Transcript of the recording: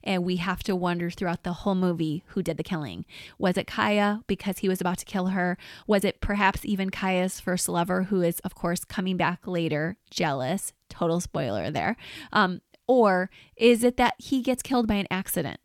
And we have to wonder throughout the whole movie who did the killing. Was it Kaya because he was about to kill her? Was it perhaps even Kaya's first lover, who is, of course, coming back later jealous? Total spoiler there. Um, or is it that he gets killed by an accident?